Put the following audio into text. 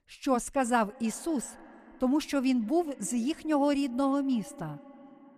що сказав Ісус, тому що Він був з їхнього рідного міста.